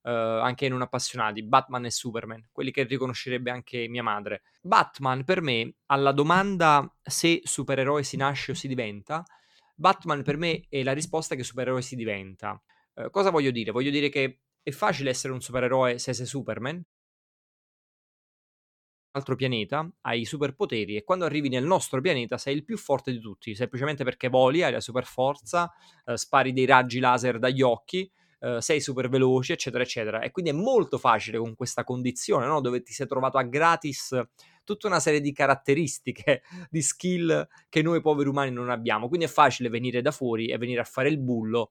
eh, anche non appassionati: Batman e Superman, quelli che riconoscerebbe anche mia madre. Batman, per me, alla domanda se supereroe si nasce o si diventa. Batman per me è la risposta che supereroe si diventa. Eh, cosa voglio dire? Voglio dire che è facile essere un supereroe se sei Superman altro pianeta, hai i superpoteri e quando arrivi nel nostro pianeta sei il più forte di tutti, semplicemente perché voli, hai la super forza, eh, spari dei raggi laser dagli occhi, eh, sei super veloce, eccetera eccetera e quindi è molto facile con questa condizione, no? dove ti sei trovato a gratis tutta una serie di caratteristiche, di skill che noi poveri umani non abbiamo. Quindi è facile venire da fuori e venire a fare il bullo